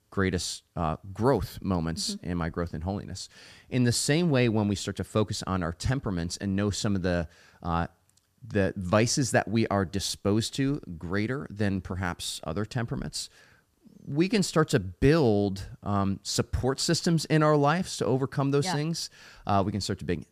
Greatest uh, growth moments mm-hmm. in my growth in holiness. In the same way, when we start to focus on our temperaments and know some of the uh, the vices that we are disposed to, greater than perhaps other temperaments, we can start to build um, support systems in our lives to overcome those yeah. things. Uh, we can start to